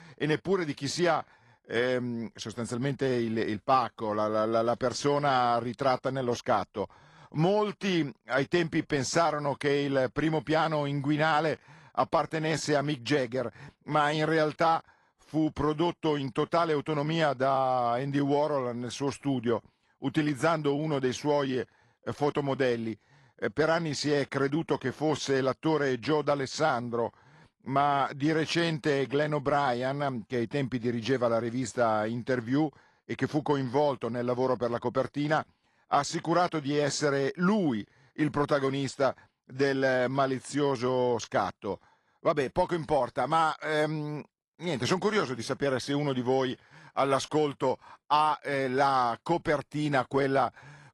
e neppure di chi sia Sostanzialmente il, il pacco, la, la, la persona ritratta nello scatto. Molti ai tempi pensarono che il primo piano inguinale appartenesse a Mick Jagger, ma in realtà fu prodotto in totale autonomia da Andy Warhol nel suo studio, utilizzando uno dei suoi fotomodelli. Per anni si è creduto che fosse l'attore Joe D'Alessandro. Ma di recente Glenn O'Brien, che ai tempi dirigeva la rivista Interview e che fu coinvolto nel lavoro per la copertina, ha assicurato di essere lui il protagonista del malizioso scatto. Vabbè, poco importa, ma ehm, niente, sono curioso di sapere se uno di voi all'ascolto ha eh, la copertina, quella